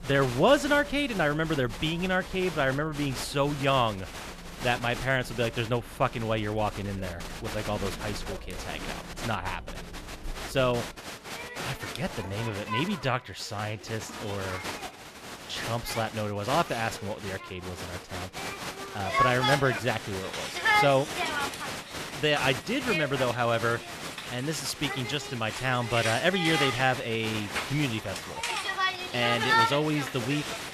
there was an arcade, and I remember there being an arcade. But I remember being so young that my parents would be like, "There's no fucking way you're walking in there with like all those high school kids hanging out. It's not happening." So I forget the name of it. Maybe Doctor Scientist or Chump Slap. what it was. I'll have to ask him what the arcade was in our town. Uh, but I remember exactly where it was. So. They, i did remember though however and this is speaking just in my town but uh, every year they'd have a community festival and it was always the week